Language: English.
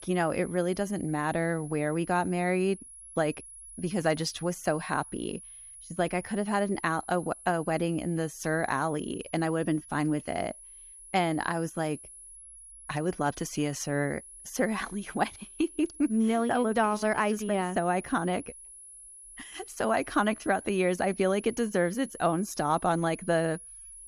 you know it really doesn't matter where we got married like because i just was so happy she's like i could have had an al- a, w- a wedding in the sir alley and i would have been fine with it and i was like i would love to see a sir Sir Ali wedding. Million dollar is just, idea. Like, so iconic. so iconic throughout the years. I feel like it deserves its own stop on like the,